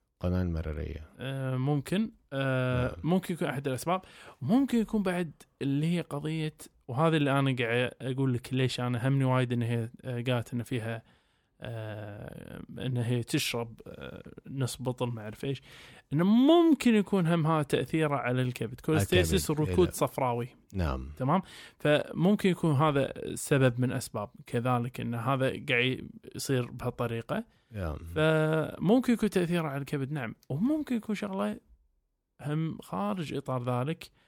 قناة المرارية ممكن ممكن يكون احد الاسباب ممكن يكون بعد اللي هي قضية وهذا اللي انا قاعد اقول لك ليش انا همني وايد ان هي قالت ان فيها ان هي تشرب نص بطل ما اعرف ايش إن ممكن يكون هم تاثيره على الكبد كوليستيسس الركود صفراوي نعم تمام فممكن يكون هذا سبب من اسباب كذلك ان هذا قاعد يصير بهالطريقه نعم فممكن يكون تاثيره على الكبد نعم وممكن يكون شغله هم خارج اطار ذلك